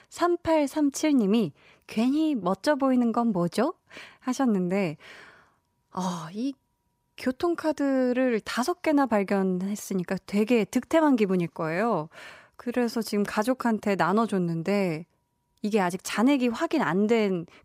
3837님이 괜히 멋져 보이는 건 뭐죠? 하셨는데, 아, 이 교통카드를 다섯 개나 발견했으니까 되게 득템한 기분일 거예요. 그래서 지금 가족한테 나눠줬는데, 이게 아직 잔액이 확인 안된